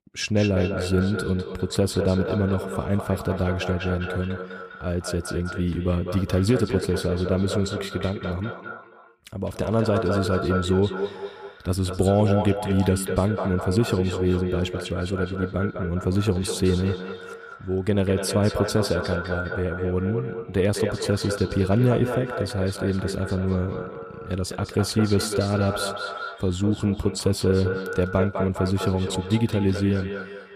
schneller sind und Prozesse damit immer noch vereinfachter dargestellt werden können, als jetzt irgendwie über digitalisierte Prozesse. Also da müssen wir uns wirklich Gedanken machen. Aber auf der anderen Seite ist es halt eben so, dass es Branchen gibt, wie das Banken- und Versicherungswesen beispielsweise oder wie die Banken- und Versicherungsszene, wo generell zwei Prozesse erkannt wurden. Der erste Prozess ist der Piranha-Effekt. Das heißt eben, dass einfach nur ja, das aggressive Startups versuchen, Prozesse der Banken und Versicherungen zu digitalisieren,